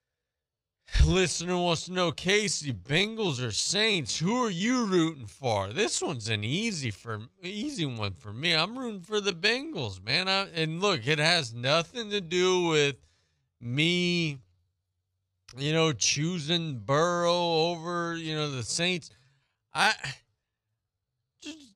Listener wants to know: Casey, Bengals or Saints? Who are you rooting for? This one's an easy for easy one for me. I'm rooting for the Bengals, man. I, and look, it has nothing to do with me, you know, choosing Burrow over you know the Saints. I.